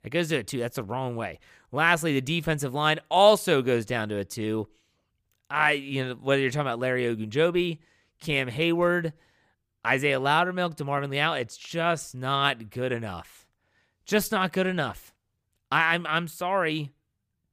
It goes to a two. That's the wrong way. Lastly, the defensive line also goes down to a two. I, you know, whether you're talking about Larry Ogunjobi, Cam Hayward, Isaiah Loudermilk, Demarvin Leal, it's just not good enough. Just not good enough. I, I'm, I'm sorry.